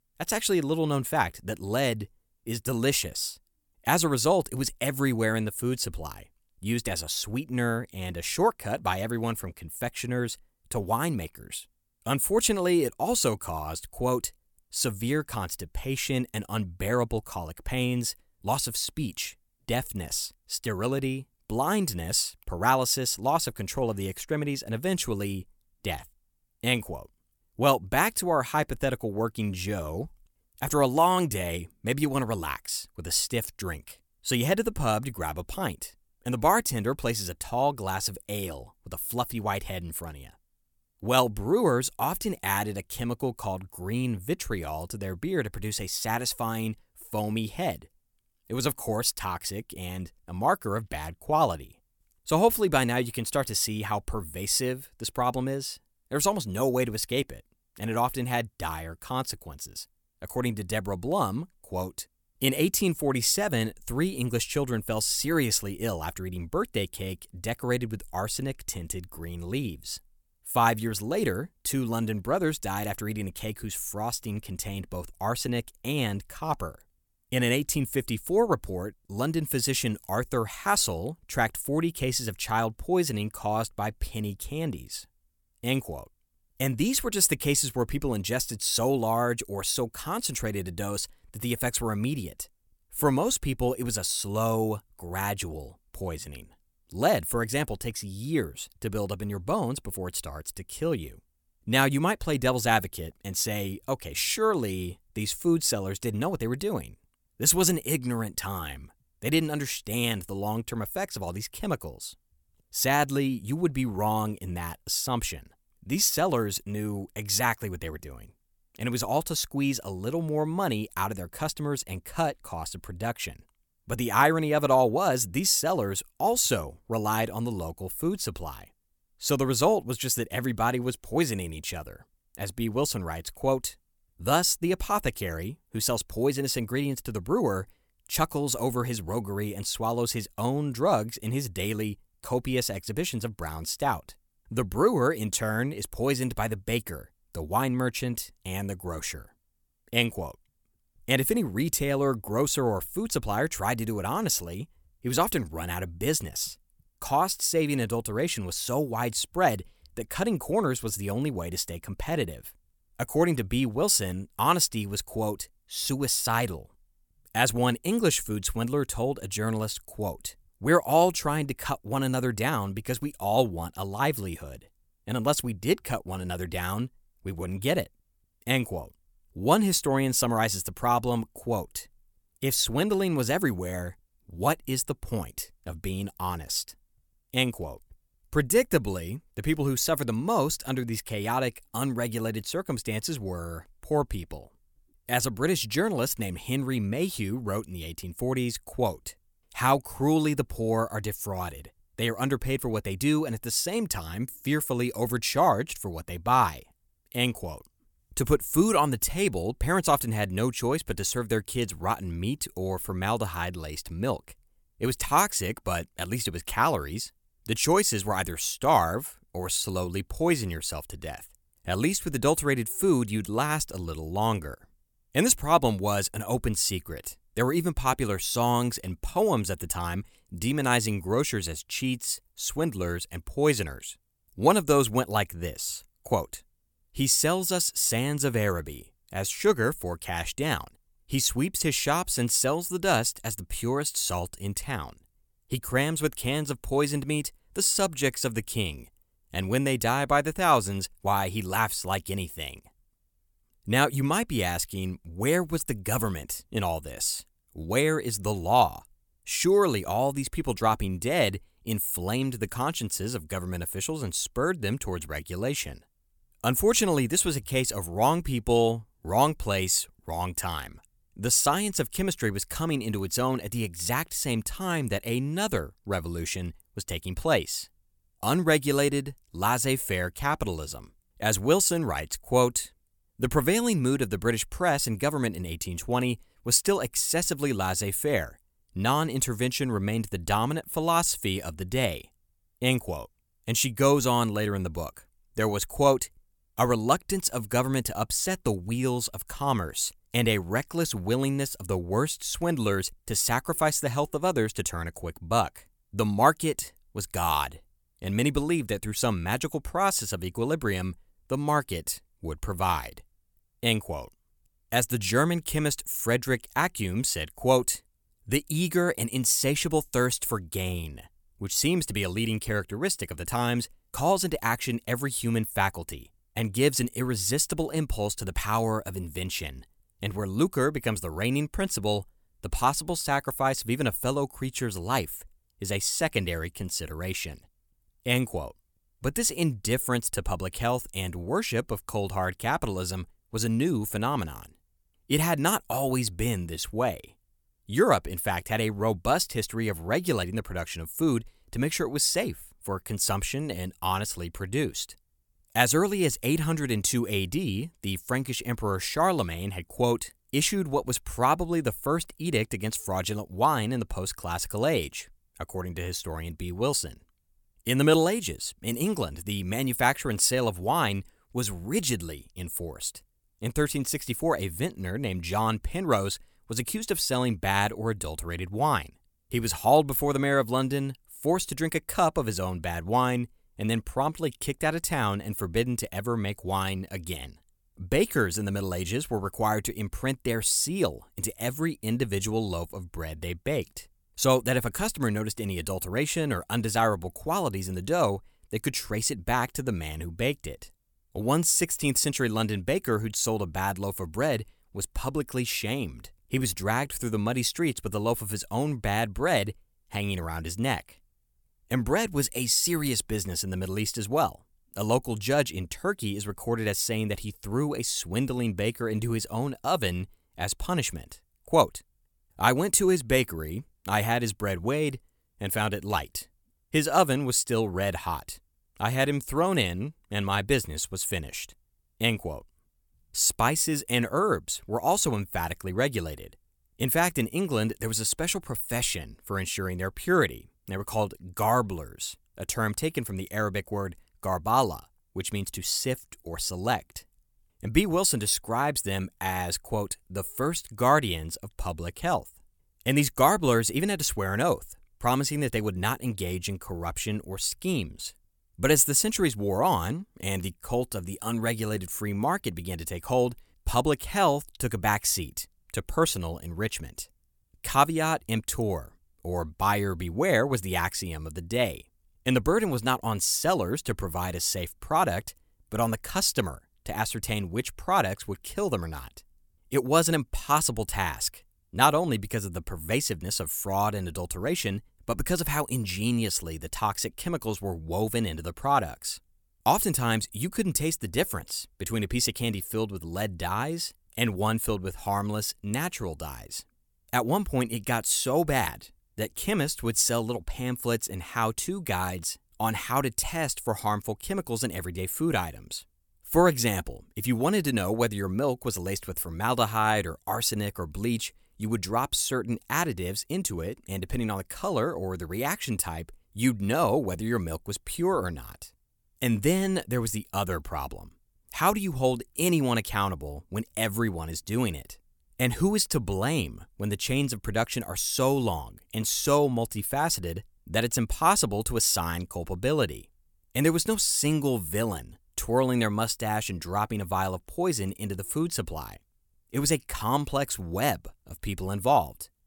That's actually a little known fact that lead is delicious. As a result, it was everywhere in the food supply used as a sweetener and a shortcut by everyone from confectioners to winemakers. Unfortunately, it also caused, quote, severe constipation and unbearable colic pains, loss of speech, deafness, sterility, blindness, paralysis, loss of control of the extremities, and eventually death. End quote. Well, back to our hypothetical working Joe. After a long day, maybe you want to relax with a stiff drink. So you head to the pub to grab a pint and the bartender places a tall glass of ale with a fluffy white head in front of you. well brewers often added a chemical called green vitriol to their beer to produce a satisfying foamy head it was of course toxic and a marker of bad quality so hopefully by now you can start to see how pervasive this problem is there was almost no way to escape it and it often had dire consequences according to deborah blum quote. In 1847, three English children fell seriously ill after eating birthday cake decorated with arsenic tinted green leaves. Five years later, two London brothers died after eating a cake whose frosting contained both arsenic and copper. In an 1854 report, London physician Arthur Hassel tracked 40 cases of child poisoning caused by penny candies. End quote. And these were just the cases where people ingested so large or so concentrated a dose that the effects were immediate. For most people, it was a slow, gradual poisoning. Lead, for example, takes years to build up in your bones before it starts to kill you. Now, you might play devil's advocate and say, OK, surely these food sellers didn't know what they were doing. This was an ignorant time. They didn't understand the long term effects of all these chemicals. Sadly, you would be wrong in that assumption. These sellers knew exactly what they were doing, and it was all to squeeze a little more money out of their customers and cut costs of production. But the irony of it all was these sellers also relied on the local food supply. So the result was just that everybody was poisoning each other. As B. Wilson writes, quote, thus the apothecary, who sells poisonous ingredients to the brewer, chuckles over his roguery and swallows his own drugs in his daily, copious exhibitions of brown stout. The brewer, in turn, is poisoned by the baker, the wine merchant, and the grocer. End quote. And if any retailer, grocer, or food supplier tried to do it honestly, he was often run out of business. Cost saving adulteration was so widespread that cutting corners was the only way to stay competitive. According to B. Wilson, honesty was, quote, suicidal. As one English food swindler told a journalist, quote, we're all trying to cut one another down because we all want a livelihood, and unless we did cut one another down, we wouldn't get it. End quote. One historian summarizes the problem: quote, "If swindling was everywhere, what is the point of being honest?" End quote. Predictably, the people who suffered the most under these chaotic, unregulated circumstances were poor people. As a British journalist named Henry Mayhew wrote in the 1840s: "Quote." How cruelly the poor are defrauded. They are underpaid for what they do and at the same time fearfully overcharged for what they buy. End quote. To put food on the table, parents often had no choice but to serve their kids rotten meat or formaldehyde laced milk. It was toxic, but at least it was calories. The choices were either starve or slowly poison yourself to death. At least with adulterated food, you'd last a little longer. And this problem was an open secret. There were even popular songs and poems at the time demonizing grocers as cheats, swindlers, and poisoners. One of those went like this quote, He sells us sands of Araby as sugar for cash down. He sweeps his shops and sells the dust as the purest salt in town. He crams with cans of poisoned meat the subjects of the king. And when they die by the thousands, why, he laughs like anything. Now, you might be asking where was the government in all this? where is the law surely all these people dropping dead inflamed the consciences of government officials and spurred them towards regulation unfortunately this was a case of wrong people wrong place wrong time the science of chemistry was coming into its own at the exact same time that another revolution was taking place unregulated laissez-faire capitalism as wilson writes quote the prevailing mood of the british press and government in 1820 was still excessively laissez faire. Non intervention remained the dominant philosophy of the day. End quote. And she goes on later in the book. There was, quote, a reluctance of government to upset the wheels of commerce, and a reckless willingness of the worst swindlers to sacrifice the health of others to turn a quick buck. The market was God, and many believed that through some magical process of equilibrium, the market would provide. End quote. As the German chemist Friedrich Accum said, quote, The eager and insatiable thirst for gain, which seems to be a leading characteristic of the times, calls into action every human faculty and gives an irresistible impulse to the power of invention. And where lucre becomes the reigning principle, the possible sacrifice of even a fellow creature's life is a secondary consideration. End quote. But this indifference to public health and worship of cold hard capitalism was a new phenomenon. It had not always been this way. Europe, in fact, had a robust history of regulating the production of food to make sure it was safe for consumption and honestly produced. As early as 802 AD, the Frankish Emperor Charlemagne had, quote, issued what was probably the first edict against fraudulent wine in the post classical age, according to historian B. Wilson. In the Middle Ages, in England, the manufacture and sale of wine was rigidly enforced. In 1364, a vintner named John Penrose was accused of selling bad or adulterated wine. He was hauled before the mayor of London, forced to drink a cup of his own bad wine, and then promptly kicked out of town and forbidden to ever make wine again. Bakers in the Middle Ages were required to imprint their seal into every individual loaf of bread they baked, so that if a customer noticed any adulteration or undesirable qualities in the dough, they could trace it back to the man who baked it. A one 16th century London baker who'd sold a bad loaf of bread was publicly shamed. He was dragged through the muddy streets with the loaf of his own bad bread hanging around his neck. And bread was a serious business in the Middle East as well. A local judge in Turkey is recorded as saying that he threw a swindling baker into his own oven as punishment. Quote, "I went to his bakery, I had his bread weighed, and found it light. His oven was still red hot." I had him thrown in and my business was finished." End quote. Spices and herbs were also emphatically regulated. In fact, in England there was a special profession for ensuring their purity. They were called garblers, a term taken from the Arabic word garbala, which means to sift or select. And B Wilson describes them as quote, "the first guardians of public health." And these garblers even had to swear an oath, promising that they would not engage in corruption or schemes. But as the centuries wore on, and the cult of the unregulated free market began to take hold, public health took a back seat to personal enrichment. Caveat emptor, or buyer beware, was the axiom of the day, and the burden was not on sellers to provide a safe product, but on the customer to ascertain which products would kill them or not. It was an impossible task, not only because of the pervasiveness of fraud and adulteration, but because of how ingeniously the toxic chemicals were woven into the products. Oftentimes, you couldn't taste the difference between a piece of candy filled with lead dyes and one filled with harmless, natural dyes. At one point, it got so bad that chemists would sell little pamphlets and how to guides on how to test for harmful chemicals in everyday food items. For example, if you wanted to know whether your milk was laced with formaldehyde or arsenic or bleach, you would drop certain additives into it, and depending on the color or the reaction type, you'd know whether your milk was pure or not. And then there was the other problem how do you hold anyone accountable when everyone is doing it? And who is to blame when the chains of production are so long and so multifaceted that it's impossible to assign culpability? And there was no single villain twirling their mustache and dropping a vial of poison into the food supply. It was a complex web of people involved.